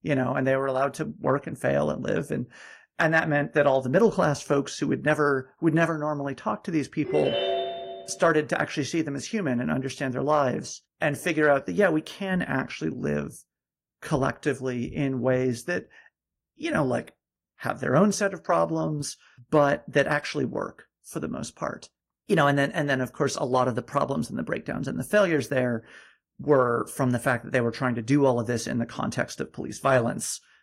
you know and they were allowed to work and fail and live and and that meant that all the middle class folks who would never who would never normally talk to these people started to actually see them as human and understand their lives and figure out that yeah we can actually live collectively in ways that you know like have their own set of problems but that actually work for the most part you know and then and then of course a lot of the problems and the breakdowns and the failures there were from the fact that they were trying to do all of this in the context of police violence